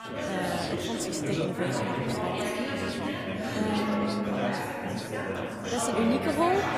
uh, het Fonds ICT Innovation Lab op Stripe TQ. Um, best een unieke rol,